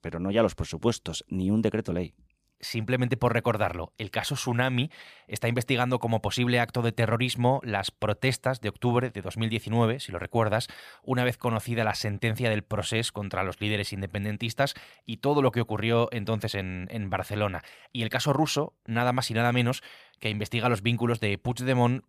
pero no ya los presupuestos, ni un decreto ley. Simplemente por recordarlo, el caso Tsunami está investigando como posible acto de terrorismo las protestas de octubre de 2019, si lo recuerdas, una vez conocida la sentencia del procés contra los líderes independentistas y todo lo que ocurrió entonces en, en Barcelona. Y el caso ruso, nada más y nada menos, que investiga los vínculos de Puigdemont